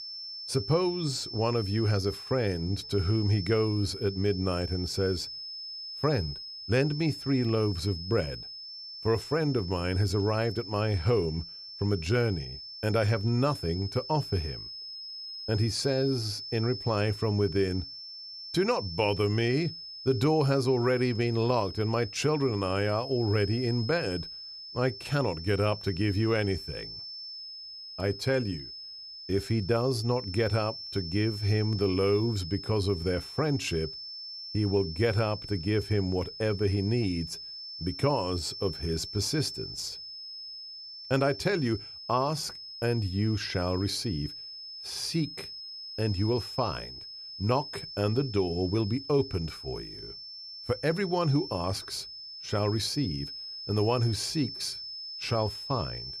Suppose one of you has a friend to whom he goes at midnight and says, Friend, lend me three loaves of bread, for a friend of mine has arrived at my home from a journey, and I have nothing to offer him. And he says in reply from within, Do not bother me. The door has already been locked, and my children and I are already in bed. I cannot get up to give you anything. I tell you, if he does not get up to give him the loaves because of their friendship he will get up to give him whatever he needs because of his persistence and i tell you ask and you shall receive seek and you will find knock and the door will be opened for you for everyone who asks shall receive and the one who seeks shall find